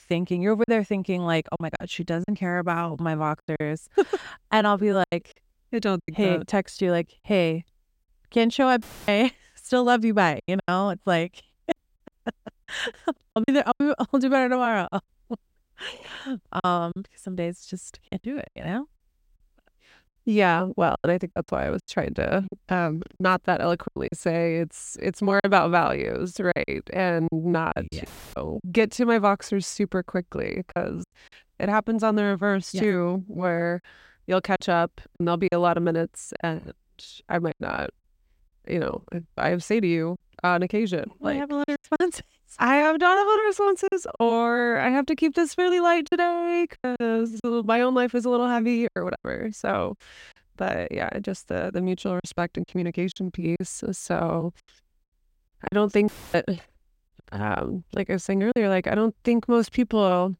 thinking? You're over there thinking like, oh my god, she doesn't care about my boxers, and I'll be like, I don't think. Hey, so. text you like, hey, can't show up today. Still love you. Bye. You know, it's like. I'll be there I'll, be, I'll do better tomorrow um because some days just can't do it you know yeah well and I think that's why I was trying to um not that eloquently say it's it's more about values right and not know get to my voxers super quickly because it happens on the reverse yeah. too where you'll catch up and there'll be a lot of minutes and I might not you know if I have say to you on occasion. Like, I have a lot of responses. I don't have not a lot of responses or I have to keep this fairly light today because my own life is a little heavy or whatever. So, but yeah, just the, the mutual respect and communication piece. So I don't think that, um, like I was saying earlier, like I don't think most people,